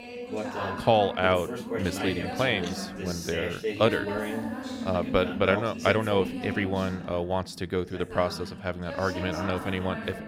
call out misleading claims when they're uttered uh, but but i don't know i don't know if everyone uh, wants to go through the process of having that argument i don't know if anyone if